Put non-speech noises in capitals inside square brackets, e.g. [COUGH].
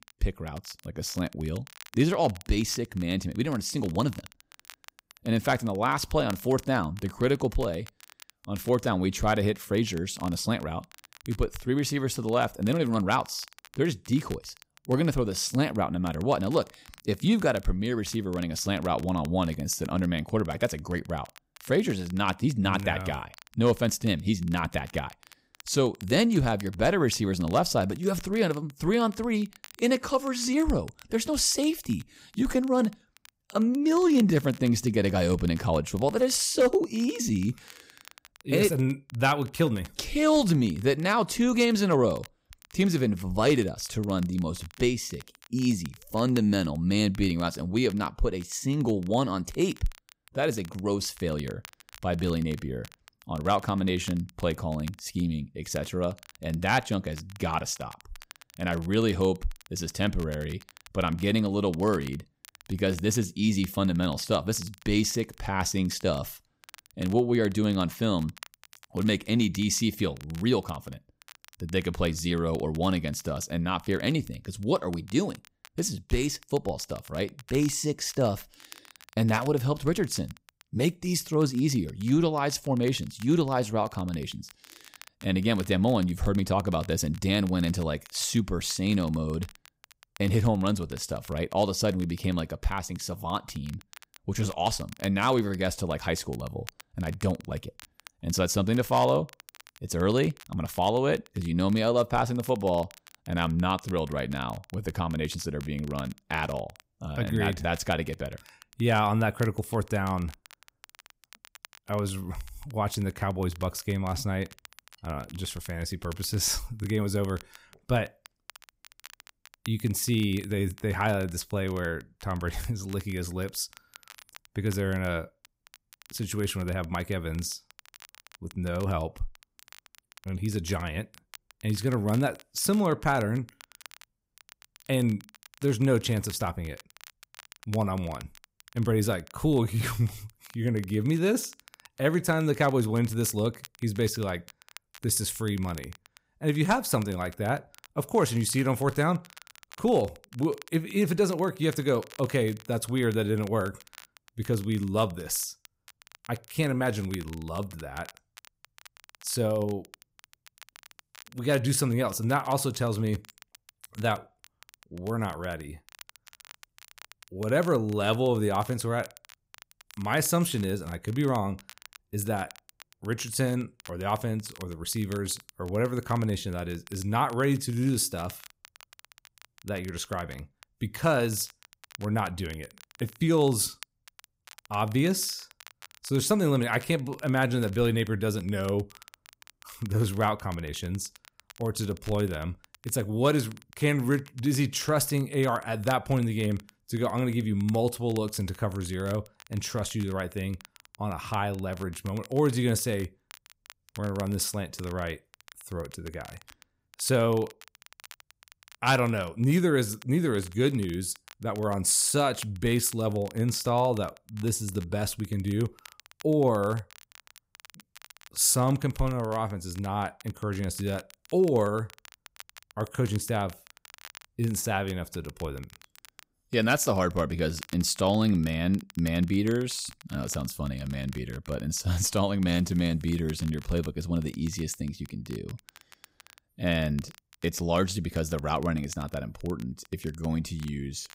pick routes like a slant wheel. These are all basic man to man. We didn't run a single one of them. And in fact, in the last play on fourth down, the critical play on fourth down, we try to hit Frazier's on a slant route. We put three receivers to the left and they don't even run routes, they're just decoys. We're going to throw the slant route no matter what. Now look, if you've got a premier receiver running a slant route one on one against an underman quarterback, that's a great route. Frazier's is not, he's not no. that guy. No offense to him. He's not that guy. So then you have your better receivers on the left side, but you have three out of them, three on three in a cover zero. There's no safety. You can run a million different things to get a guy open in college football. That is so easy. Yes, and that would kill me. Killed me that now two games in a row. Teams have invited us to run the most basic, easy, fundamental man-beating routes and we have not put a single one on tape. That is a gross failure by Billy Napier on route combination, play calling, scheming, etc. And that junk has got to stop. And I really hope this is temporary, but I'm getting a little worried because this is easy fundamental stuff. This is basic passing stuff. And what we are doing on film would make any DC feel real confident. That they could play zero or one against us and not fear anything. Cause what are we doing? This is base football stuff, right? Basic stuff. And that would have helped Richardson make these throws easier, utilize formations, utilize route combinations. And again, with Dan Mullen, you've heard me talk about this. And Dan went into like super Sano mode and hit home runs with this stuff, right? All of a sudden, we became like a passing savant team, which was awesome. And now we've regressed to like high school level, and I don't like it. And so that's something to follow. It's early. I'm gonna follow it because you know me. I love passing the football, and I'm not thrilled right now with the combinations that are being run at all. Uh, Agreed. And that, that's got to get better. Yeah, on that critical fourth down, I was watching the Cowboys Bucks game last night, uh, just for fantasy purposes. [LAUGHS] the game was over, but you can see they they highlighted this play where Tom Brady is licking his lips because they're in a situation where they have Mike Evans with no help and he's a giant and he's going to run that similar pattern and there's no chance of stopping it one-on-one and brady's like cool you're going to give me this every time the cowboys went into this look he's basically like this is free money and if you have something like that of course and you see it on fourth down cool if it doesn't work you have to go okay that's weird that it didn't work because we love this i can't imagine we loved that so we got to do something else and that also tells me that we're not ready whatever level of the offense we're at my assumption is and i could be wrong is that richardson or the offense or the receivers or whatever the combination of that is is not ready to do the stuff that you're describing because we're not doing it it feels obvious so there's something limiting i can't b- imagine that billy naper doesn't know those route combinations or to deploy them it's like what is can is he trusting AR at that point in the game to go I'm going to give you multiple looks into cover 0 and trust you the right thing on a high leverage moment or is he going to say we're going to run this slant to the right throw it to the guy so i don't know neither is neither is good news that we're on such base level install that this is the best we can do or some component of our offense is not encouraging us to do that, or our coaching staff isn't savvy enough to deploy them. Yeah, and that's the hard part because installing man man beaters—I know it sounds funny—a man beater, but installing man-to-man beaters in your playbook is one of the easiest things you can do, and. It's largely because the route running is not that important if you're going to use